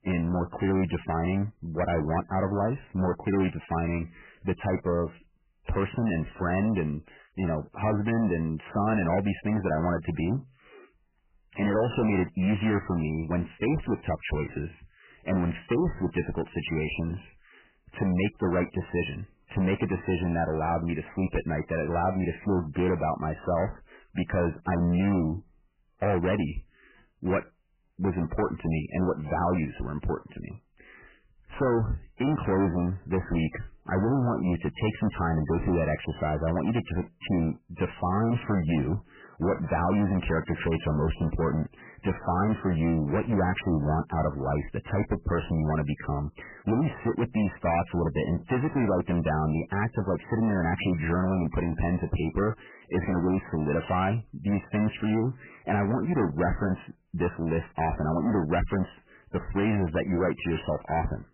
in more clearly defining what I want out of life, more clearly defining the type of person and friend and, you know husband and son and all these things that I wanted to be. And it also made it easier for me when faced with tough choices and when faced with difficult situations to make the right decision, to make a decision that allowed me to sleep at night, that allowed me to feel good about myself because I knew already what was important to me and what values were important to me. So, in closing this week, I really want you to take some time and go through that exercise. I want you to, t- to define for you what values and character traits are most important, define for you what you actually want out of life, the type of person you want to become. Really sit with these thoughts a little bit and physically write them down. The act of like sitting there and actually journaling and putting pen to paper is going to really solidify these things for you. And I want you to reference this list often. I want you to reference the phrases that you write to yourself often